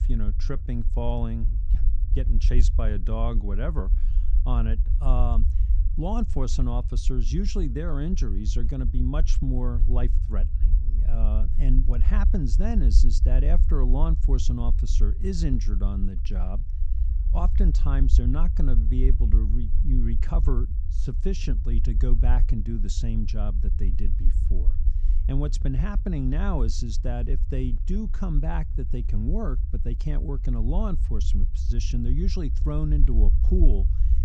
you know tripping, falling, getting chased by a dog, whatever, on it, um, law enforcement officers usually their injuries are going to be much more life threatening. Uh, and what happens then is is that after a law enforcement officer is injured on the job oftentimes they're not going to be able to re- recover sufficiently to go back and do the same job that they did before. And what's been happening now is, is that if they do come back that they can work, but they can't work in a law enforcement position, they're usually thrown into a pool